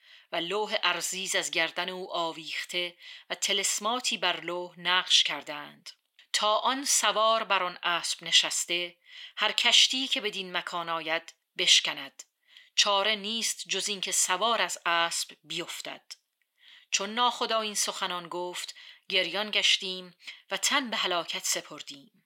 و لوح ارزیز از گردن او آویخته و تلسماتی بر لوح نقش کردند تا آن سوار بر آن اسب نشسته هر کشتی که بدین مکان آید بشکند چاره نیست جز اینکه سوار از اسب بیفتد چون ناخدا این سخنان گفت گریان گشتیم و تن به هلاکت سپردیم